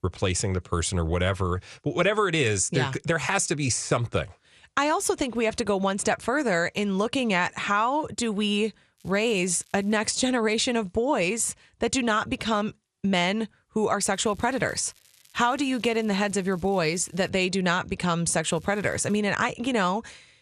replacing the person or whatever. But whatever it is, there, yeah. there has to be something i also think we have to go one step further in looking at how do we raise a next generation of boys that do not become men who are sexual predators how do you get in the heads of your boys that they do not become sexual predators i mean and i you know